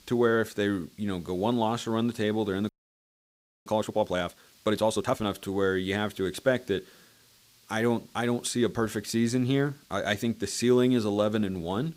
to where if they you know go one loss or run the table, they're in the college football playoff. But it's also tough enough to where you have to expect that. I don't I don't see a perfect season here. I, I think the ceiling is eleven and one,